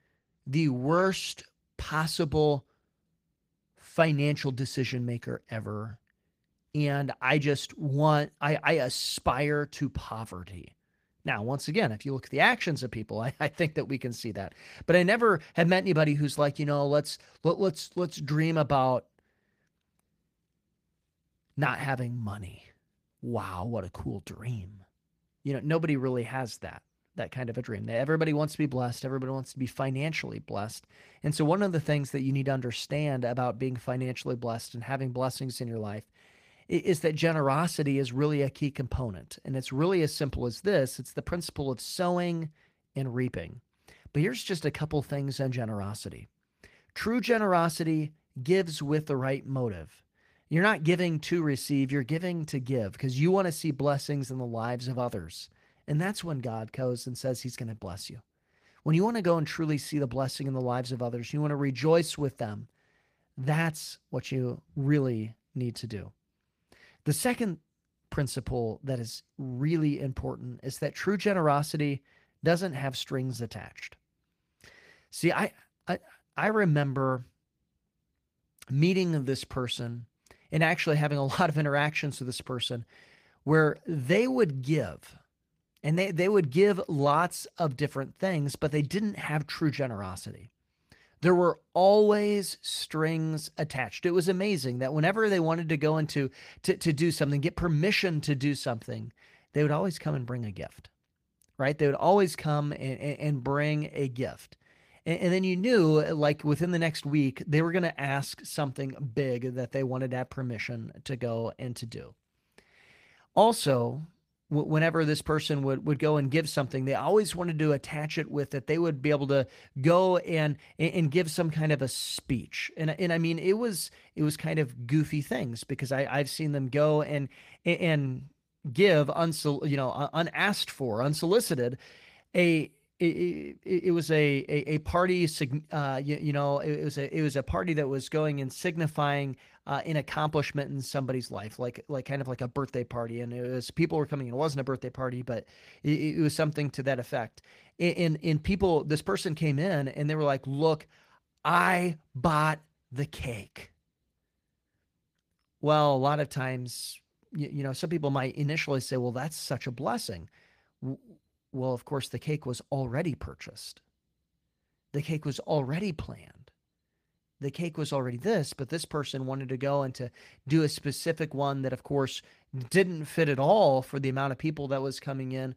the worst possible financial decision maker ever and i just want i, I aspire to poverty now once again if you look at the actions of people I, I think that we can see that but i never have met anybody who's like you know let's let, let's let's dream about not having money wow what a cool dream you know nobody really has that that kind of a dream. That everybody wants to be blessed. Everybody wants to be financially blessed. And so, one of the things that you need to understand about being financially blessed and having blessings in your life is that generosity is really a key component. And it's really as simple as this it's the principle of sowing and reaping. But here's just a couple things on generosity. True generosity gives with the right motive. You're not giving to receive, you're giving to give because you want to see blessings in the lives of others and that's when god goes and says he's going to bless you when you want to go and truly see the blessing in the lives of others you want to rejoice with them that's what you really need to do the second principle that is really important is that true generosity doesn't have strings attached see i i, I remember meeting this person and actually having a lot of interactions with this person where they would give and they they would give lots of different things, but they didn't have true generosity. There were always strings attached. It was amazing that whenever they wanted to go into to, to do something, get permission to do something, they would always come and bring a gift. Right? They would always come and, and bring a gift, and, and then you knew, like within the next week, they were going to ask something big that they wanted that permission to go and to do. Also whenever this person would, would go and give something they always wanted to attach it with that they would be able to go and and give some kind of a speech and and I mean it was it was kind of goofy things because I have seen them go and and give un you know unasked for unsolicited a it, it, it was a a, a party, uh, you, you know. It, it was a it was a party that was going and signifying uh, an accomplishment in somebody's life, like like kind of like a birthday party. And it was people were coming. It wasn't a birthday party, but it, it was something to that effect. In people, this person came in and they were like, "Look, I bought the cake." Well, a lot of times, you, you know, some people might initially say, "Well, that's such a blessing." Well, of course, the cake was already purchased. The cake was already planned. The cake was already this, but this person wanted to go and to do a specific one that, of course, didn't fit at all for the amount of people that was coming in,